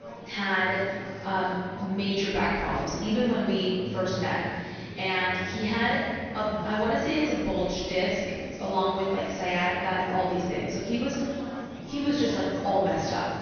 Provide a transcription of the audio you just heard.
had, um. Major back problems, even when we first met. And he had a, I want to say it's a bulge disc, along with like sciatica and all these things. So he was, he was just like all messed up.